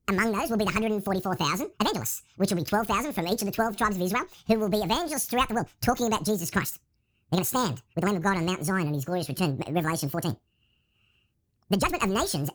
among those will be the one hundred and forty-four thousand evangelists, which will be twelve thousand from each of the twelve tribes of Israel, who will be evangelists throughout the world, talking about Jesus Christ. They're going to stand with the Lamb of God on Mount Zion on His glorious return, Revelation fourteen. The judgment of nations